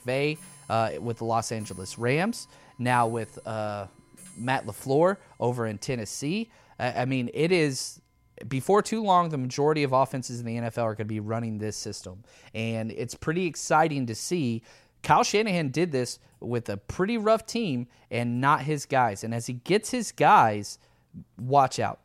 uh, with the Los Angeles Rams. Now with uh, Matt Lafleur over in Tennessee. I, I mean, it is. Before too long, the majority of offenses in the NFL are going to be running this system. And it's pretty exciting to see. Kyle Shanahan did this with a pretty rough team and not his guys. And as he gets his guys, watch out.